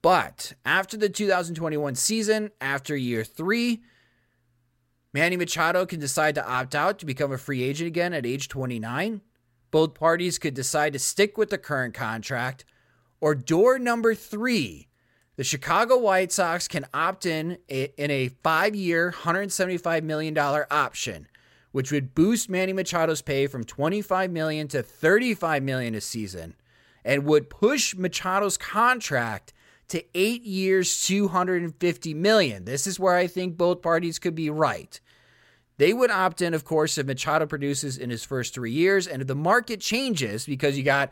But after the 2021 season, after year three, Manny Machado can decide to opt out to become a free agent again at age 29. Both parties could decide to stick with the current contract. Or door number three, the Chicago White Sox can opt in a, in a five year, $175 million option. Which would boost Manny Machado's pay from 25 million to 35 million a season, and would push Machado's contract to eight years, 250 million. This is where I think both parties could be right. They would opt in, of course, if Machado produces in his first three years, and if the market changes because you got